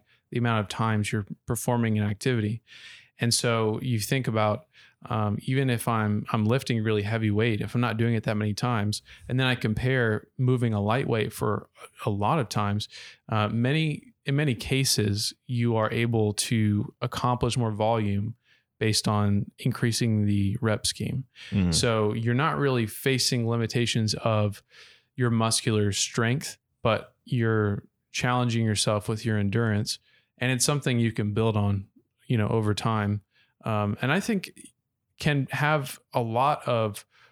the amount of times you're performing an activity. And so you think about um, even if I'm I'm lifting really heavy weight, if I'm not doing it that many times, and then I compare moving a lightweight for a lot of times, uh, many in many cases, you are able to accomplish more volume based on increasing the rep scheme. Mm-hmm. So you're not really facing limitations of your muscular strength, but you're challenging yourself with your endurance. And it's something you can build on. You know, over time, um, and I think can have a lot of